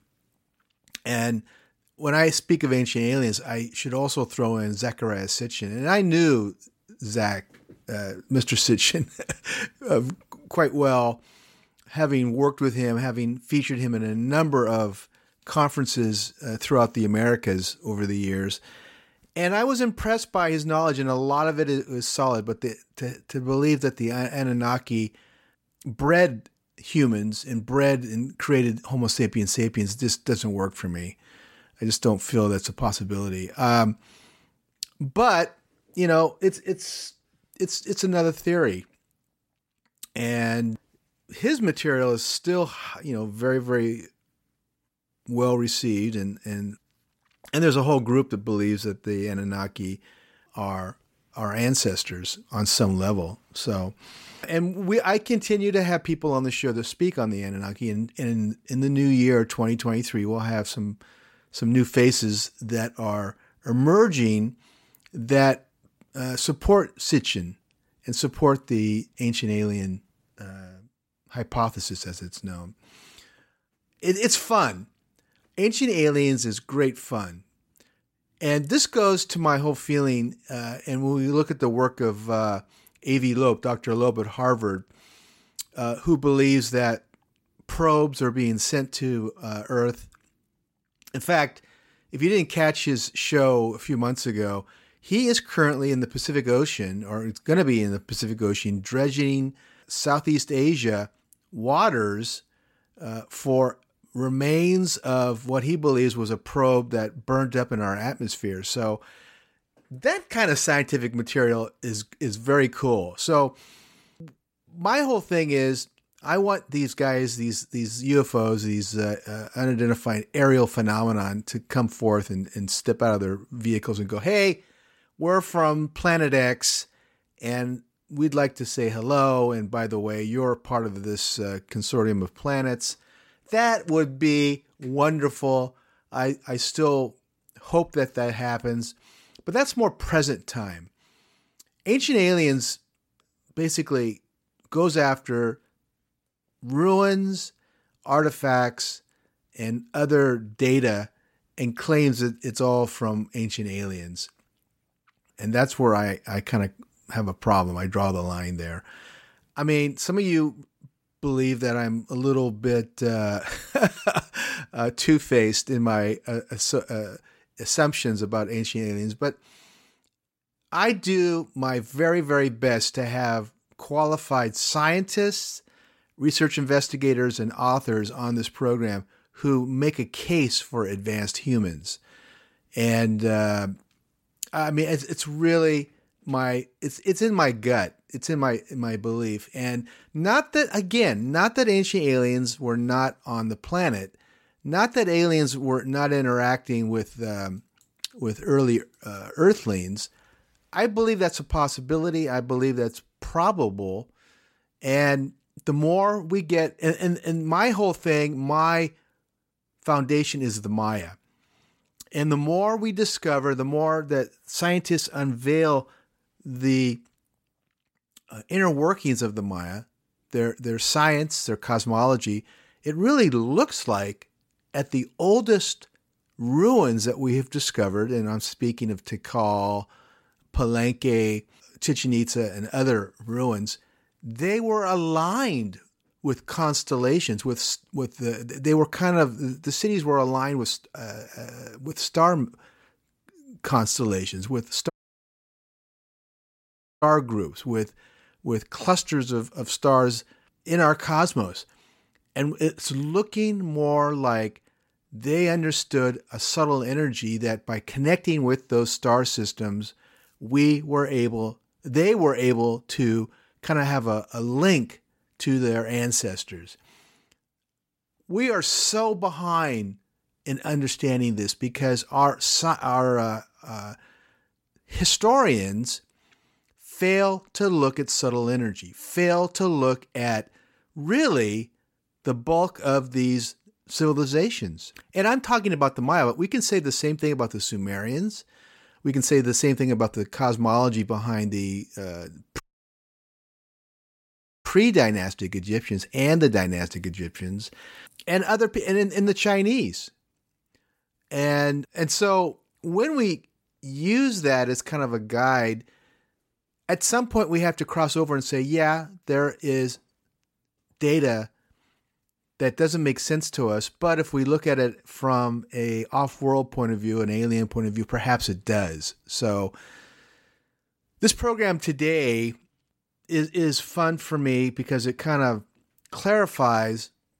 And when I speak of ancient aliens, I should also throw in Zachariah Sitchin. And I knew Zach, uh, Mr. Sitchin, quite well, having worked with him, having featured him in a number of conferences uh, throughout the Americas over the years. And I was impressed by his knowledge, and a lot of it is solid. But the, to, to believe that the Anunnaki bred humans and bred and created Homo sapiens sapiens, just doesn't work for me. I just don't feel that's a possibility. Um, but you know, it's it's it's it's another theory, and his material is still you know very very well received and and. And there's a whole group that believes that the Anunnaki are our ancestors on some level. So, and we, I continue to have people on the show that speak on the Anunnaki, and, and in, in the new year 2023, we'll have some some new faces that are emerging that uh, support Sitchin and support the ancient alien uh, hypothesis as it's known. It, it's fun. Ancient Aliens is great fun. And this goes to my whole feeling. Uh, and when we look at the work of uh, A.V. Loeb, Dr. Loeb at Harvard, uh, who believes that probes are being sent to uh, Earth. In fact, if you didn't catch his show a few months ago, he is currently in the Pacific Ocean, or it's going to be in the Pacific Ocean, dredging Southeast Asia waters uh, for. Remains of what he believes was a probe that burned up in our atmosphere. So that kind of scientific material is is very cool. So my whole thing is, I want these guys, these, these UFOs, these uh, uh, unidentified aerial phenomenon, to come forth and and step out of their vehicles and go, hey, we're from Planet X, and we'd like to say hello. And by the way, you're part of this uh, consortium of planets. That would be wonderful. I I still hope that that happens, but that's more present time. Ancient Aliens basically goes after ruins, artifacts, and other data, and claims that it's all from ancient aliens. And that's where I, I kind of have a problem. I draw the line there. I mean, some of you believe that I'm a little bit uh, uh, two-faced in my uh, assu- uh, assumptions about ancient aliens but I do my very very best to have qualified scientists research investigators and authors on this program who make a case for advanced humans and uh, I mean it's, it's really my it's it's in my gut. It's in my in my belief, and not that again. Not that ancient aliens were not on the planet. Not that aliens were not interacting with um, with early uh, earthlings. I believe that's a possibility. I believe that's probable. And the more we get, and, and and my whole thing, my foundation is the Maya. And the more we discover, the more that scientists unveil the. Uh, inner workings of the Maya, their their science, their cosmology. It really looks like at the oldest ruins that we have discovered, and I'm speaking of Tikal, Palenque, Chichen Itza, and other ruins. They were aligned with constellations with with the. They were kind of the cities were aligned with uh, uh, with star constellations with star groups with. With clusters of, of stars in our cosmos. And it's looking more like they understood a subtle energy that by connecting with those star systems, we were able, they were able to kind of have a, a link to their ancestors. We are so behind in understanding this because our, our uh, uh, historians. Fail to look at subtle energy. Fail to look at really the bulk of these civilizations, and I'm talking about the Maya. But we can say the same thing about the Sumerians. We can say the same thing about the cosmology behind the uh, pre-dynastic Egyptians and the dynastic Egyptians, and other and in, in the Chinese. And and so when we use that as kind of a guide. At some point we have to cross over and say, yeah, there is data that doesn't make sense to us, but if we look at it from a off-world point of view, an alien point of view, perhaps it does. So this program today is, is fun for me because it kind of clarifies